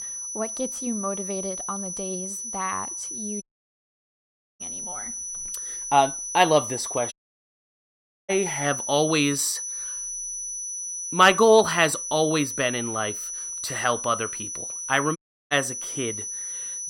What gets you motivated on the days that you going anymore? Uh, I love this question. I have always, my goal has always been in life to help other people. I remember as a kid